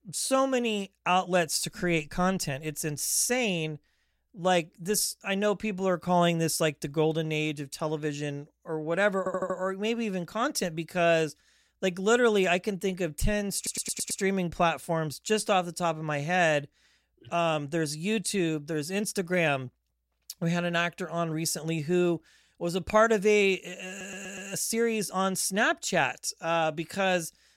so many outlets to create content it's insane like this i know people are calling this like the golden age of television or whatever or maybe even content because like literally i can think of 10 streaming platforms just off the top of my head um, there's YouTube, there's Instagram. We had an actor on recently who was a part of a, a series on Snapchat, uh, because,